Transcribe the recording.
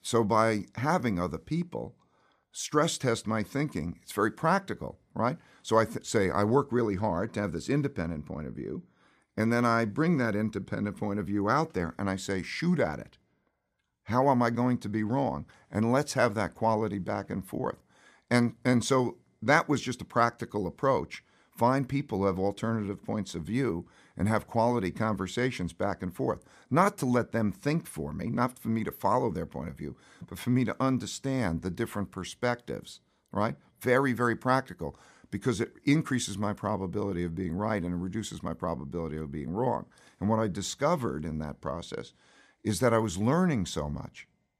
so by having other people stress test my thinking it's very practical right so i th- say i work really hard to have this independent point of view and then i bring that independent point of view out there and i say shoot at it how am i going to be wrong and let's have that quality back and forth and and so that was just a practical approach. Find people who have alternative points of view and have quality conversations back and forth. Not to let them think for me, not for me to follow their point of view, but for me to understand the different perspectives, right? Very, very practical because it increases my probability of being right and it reduces my probability of being wrong. And what I discovered in that process is that I was learning so much.